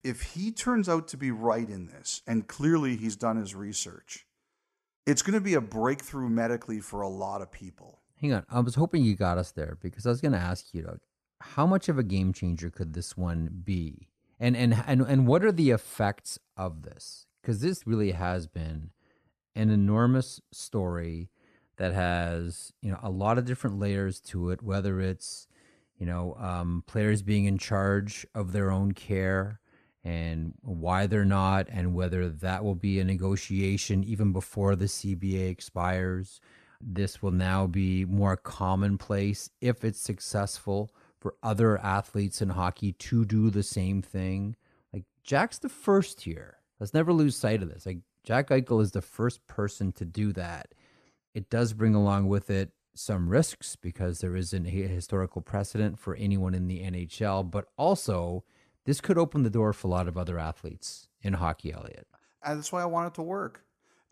if he turns out to be right in this, and clearly he's done his research, it's going to be a breakthrough medically for a lot of people. Hang on, I was hoping you got us there because I was going to ask you Doug, how much of a game changer could this one be? And and and, and what are the effects of this? Cuz this really has been an enormous story that has, you know, a lot of different layers to it whether it's, you know, um, players being in charge of their own care and why they're not and whether that will be a negotiation even before the CBA expires. This will now be more commonplace if it's successful for other athletes in hockey to do the same thing. Like Jack's the first here. Let's never lose sight of this. Like Jack Eichel is the first person to do that. It does bring along with it some risks because there isn't a historical precedent for anyone in the NHL. But also, this could open the door for a lot of other athletes in hockey. Elliot, and that's why I want it to work.